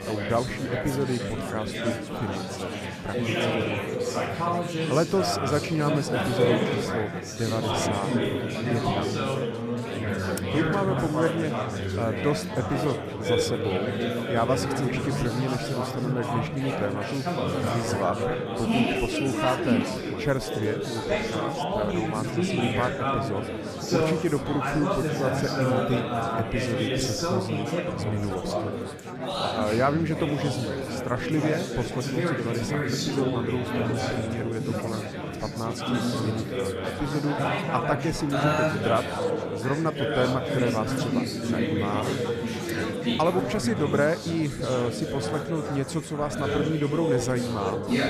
u další epizody podcastu Finance prakticky. Letos začínáme s epizodou číslo 91. To už máme poměrně dost epizod za sebou. Já vás chci ještě prvně, než se dostaneme k dnešnímu tématu, vyzvat. Pokud posloucháte čerstvě můj podcast, nebo máte za sebou pár epizod, určitě doporučuji podívat se i na ty epizody předchozí z minulosti. Já vím, že to může znít strašlivě, poslechnout si 90 epizod, na druhou stranu v průměru je to kolem 15 minut na epizodu a také si můžete vybrat, Zrovna to téma, které vás třeba zajímá. Ale občas je dobré i e, si poslechnout něco, co vás na první dobrou nezajímá,